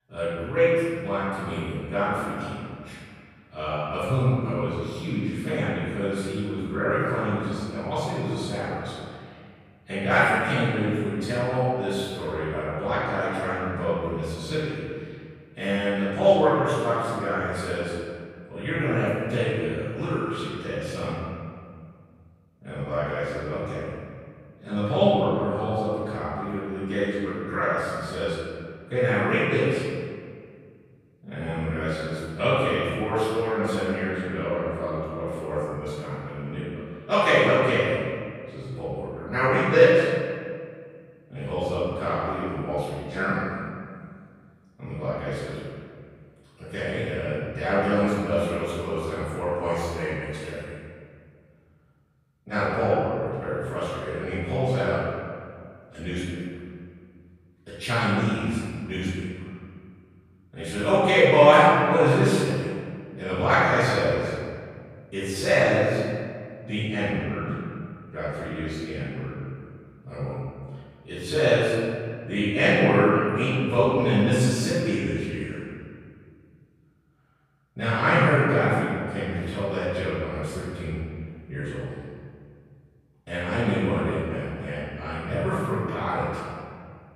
a great black comedian godfrey cambridge uh, of whom i was a huge fan because he was very funny he was a, also he was a satirist and godfrey cambridge would tell this story about a black guy trying to vote in mississippi and the poll worker stops the guy and says. Well, you're going to have to take a literacy test, son." And the black guy says, "Okay." And the poll worker holds up a copy of the Gaysburg address and says, "Okay, now read this." And the guy says, "Okay, four score and seven years ago our fathers brought forth on this continent a new Okay, okay," says the poll worker. "Now read this." And he holds up a copy of the Wall Street Journal. And the black guy says, Okay, uh, Dow Jones Industrials closed down four points today in mixed trading. Now the poll worker is very frustrated, and he pulls out a newspaper, a Chinese newspaper. And he says, okay, boy, what does this say? And the black guy says, it says the N-word. Godfrey used the N-word. I won't. It says the N-word ain't voting in Mississippi this year. Now, I heard Godfrey Cambridge tell that joke when I was 13 years old. And I knew what it meant, and I never forgot it.